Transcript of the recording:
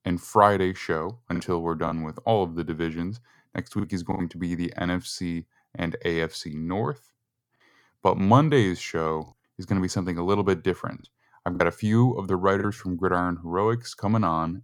and Friday show until we're done with all of the divisions next week is going to be the NFC and AFC North but Monday's show is going to be something a little bit different i've got a few of the writers from Gridiron Heroics coming on